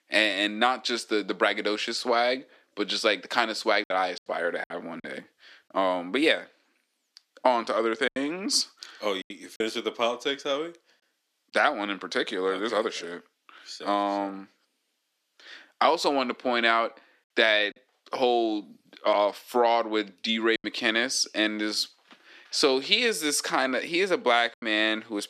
And, and not just the, the braggadocious swag, but just like the kind of swag that I aspire to have one day. Um, but yeah. On to other things. Oh, you, you finished with the politics, Howie? That one in particular. Okay, there's other okay. shit. Same, same. Um I also want to point out that whole uh, fraud with D Ray McInnes. and this so he is this kind of he is a black man who has